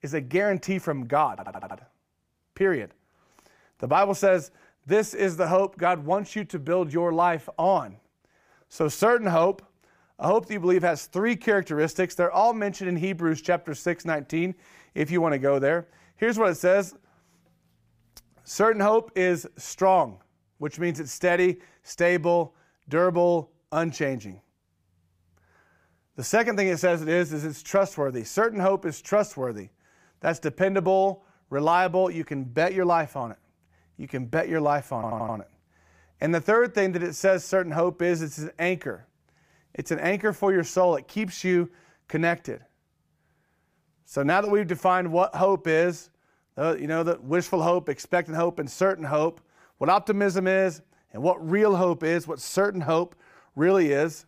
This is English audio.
is a guarantee from God, period. The Bible says, this is the hope God wants you to build your life on. So, certain hope, a hope that you believe has three characteristics. They're all mentioned in Hebrews chapter 6, 19, if you want to go there. Here's what it says Certain hope is strong, which means it's steady, stable, durable, unchanging. The second thing it says it is, is it's trustworthy. Certain hope is trustworthy. That's dependable, reliable. You can bet your life on it. You can bet your life on it. And the third thing that it says certain hope is it's an anchor. It's an anchor for your soul. It keeps you connected. So now that we've defined what hope is, uh, you know, the wishful hope, expectant hope, and certain hope, what optimism is, and what real hope is, what certain hope really is,